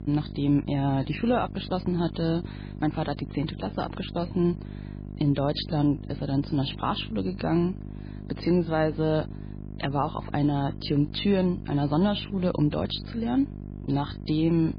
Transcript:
nachdem er die Schule abgeschlossen hatte. Mein Vater hat die 10. Klasse abgeschlossen. In Deutschland ist er dann zu einer Sprachschule gegangen. Beziehungsweise, er war auch auf einer Türen einer Sonderschule, um Deutsch zu lernen. Nachdem